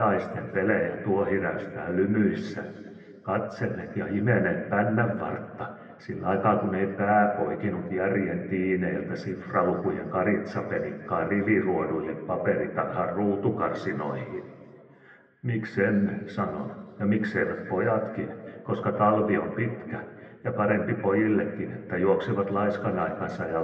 pelejä tuohiräystää lymyissä. Katsellet ja imeneet vartta, sillä aikaa kun ei pää poikinut järjen tiineiltä sifralukujen karitsapenikkaa riviruoduille paperitarhan ruutukarsinoihin. Miksemme, sanon, ja mikseivät pojatkin, koska talvi on pitkä, ja parempi pojillekin, että juoksevat laiskanaikansa ja